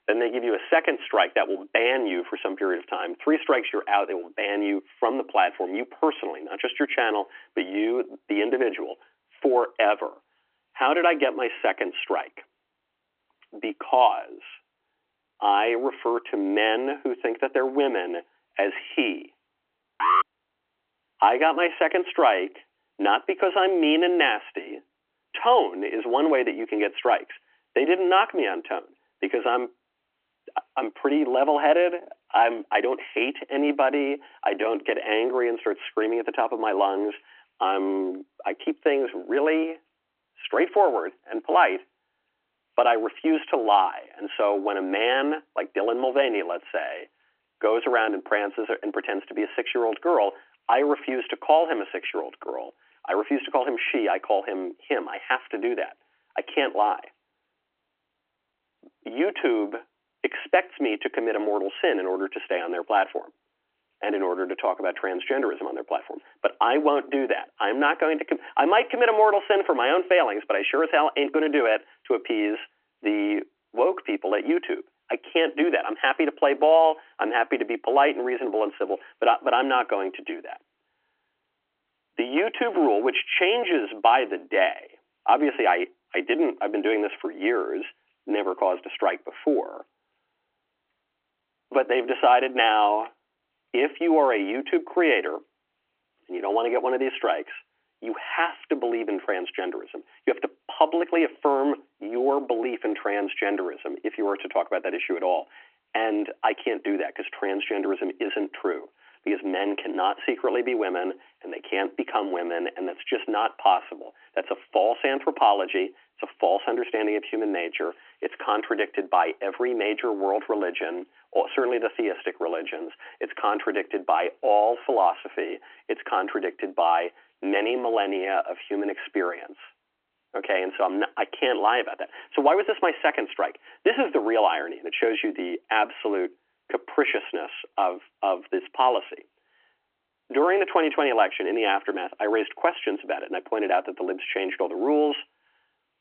Then they give you a second strike that will ban you for some period of time. Three strikes, you're out. They will ban you from the platform, you personally, not just your channel, but you, the individual, forever. How did I get my second strike? Because I refer to men who think that they're women as he. I got my second strike not because I'm mean and nasty. Tone is one way that you can get strikes. They didn't knock me on tone because I'm, I'm pretty level headed. I don't hate anybody. I don't get angry and start screaming at the top of my lungs. I'm, I keep things really straightforward and polite, but I refuse to lie. And so when a man like Dylan Mulvaney, let's say, goes around and prances and pretends to be a six year old girl, I refuse to call him a six year old girl i refuse to call him she i call him him i have to do that i can't lie youtube expects me to commit a mortal sin in order to stay on their platform and in order to talk about transgenderism on their platform but i won't do that i'm not going to com- i might commit a mortal sin for my own failings but i sure as hell ain't going to do it to appease the woke people at youtube i can't do that i'm happy to play ball i'm happy to be polite and reasonable and civil but, I- but i'm not going to do that the youtube rule which changes by the day obviously I, I didn't i've been doing this for years never caused a strike before but they've decided now if you are a youtube creator and you don't want to get one of these strikes you have to believe in transgenderism you have to publicly affirm your belief in transgenderism if you were to talk about that issue at all and i can't do that because transgenderism isn't true because men cannot secretly be women and they can't become women, and that's just not possible. That's a false anthropology. It's a false understanding of human nature. It's contradicted by every major world religion, or certainly the theistic religions. It's contradicted by all philosophy. It's contradicted by many millennia of human experience. Okay, and so I'm not, I can't lie about that. So, why was this my second strike? This is the real irony, and it shows you the absolute. Capriciousness of, of this policy. During the 2020 election, in the aftermath, I raised questions about it and I pointed out that the Libs changed all the rules